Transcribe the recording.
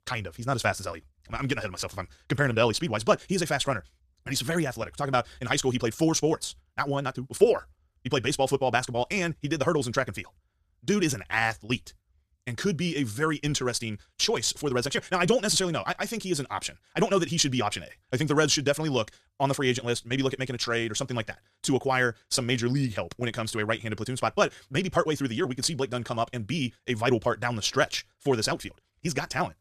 kind of. He's not as fast as Ellie. I'm, I'm getting ahead of myself if I'm comparing him to Ellie speed-wise, but he is a fast runner, and he's very athletic. We're talking about in high school, he played four sports—not one, not two, but four. He played baseball, football, basketball, and he did the hurdles in track and field. Dude is an athlete, and could be a very interesting. Choice for the Reds next year. Now, I don't necessarily know. I, I think he is an option. I don't know that he should be option A. I think the Reds should definitely look on the free agent list, maybe look at making a trade or something like that to acquire some major league help when it comes to a right handed platoon spot. But maybe partway through the year, we could see Blake Dunn come up and be a vital part down the stretch for this outfield. He's got talent.